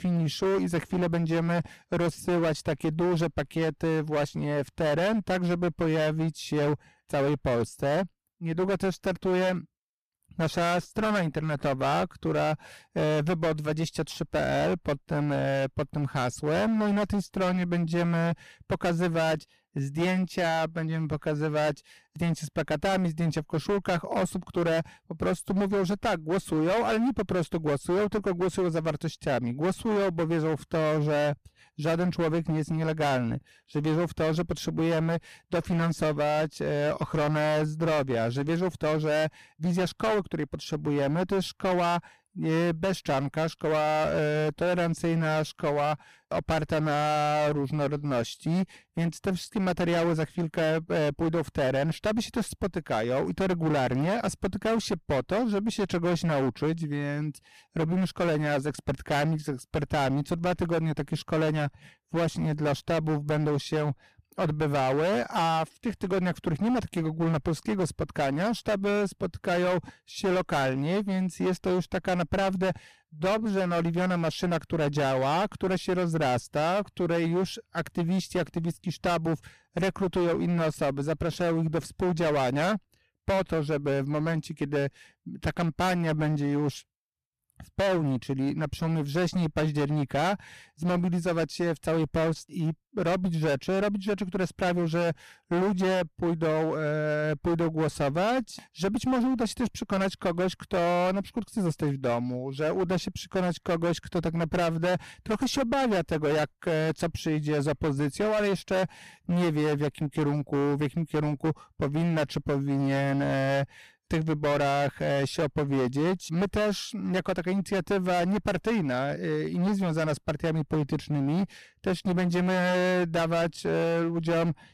i za chwilę będziemy rozsyłać takie duże pakiety właśnie w teren, tak żeby pojawić się w całej Polsce. Niedługo też startuje nasza strona internetowa, która wybo23.pl pod tym, pod tym hasłem. No i na tej stronie będziemy pokazywać zdjęcia, będziemy pokazywać zdjęcia z plakatami, zdjęcia w koszulkach osób, które po prostu mówią, że tak, głosują, ale nie po prostu głosują, tylko głosują za wartościami. Głosują, bo wierzą w to, że Żaden człowiek nie jest nielegalny. Że wierzą w to, że potrzebujemy dofinansować ochronę zdrowia. Że wierzą w to, że wizja szkoły, której potrzebujemy, to jest szkoła. Bez szkoła tolerancyjna, szkoła oparta na różnorodności. Więc te wszystkie materiały za chwilkę pójdą w teren. Sztaby się też spotykają i to regularnie, a spotykają się po to, żeby się czegoś nauczyć. Więc robimy szkolenia z ekspertkami, z ekspertami. Co dwa tygodnie takie szkolenia właśnie dla sztabów będą się odbywały, a w tych tygodniach, w których nie ma takiego ogólnopolskiego spotkania, sztaby spotkają się lokalnie, więc jest to już taka naprawdę dobrze naoliwiona maszyna, która działa, która się rozrasta, której już aktywiści, aktywistki sztabów rekrutują inne osoby, zapraszają ich do współdziałania po to, żeby w momencie, kiedy ta kampania będzie już w pełni, czyli na przełomie września i października, zmobilizować się w całej Polsce i robić rzeczy, robić rzeczy, które sprawią, że ludzie pójdą, e, pójdą głosować, że być może uda się też przekonać kogoś, kto na przykład chce zostać w domu, że uda się przekonać kogoś, kto tak naprawdę trochę się obawia tego, jak, co przyjdzie z opozycją, ale jeszcze nie wie, w jakim kierunku, w jakim kierunku powinna czy powinien e, w tych wyborach się opowiedzieć. My też, jako taka inicjatywa niepartyjna i niezwiązana z partiami politycznymi, też nie będziemy dawać ludziom